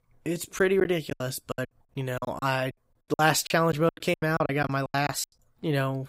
it's pretty ridiculous. But you know, I the last challenge mode came out. I got my last you know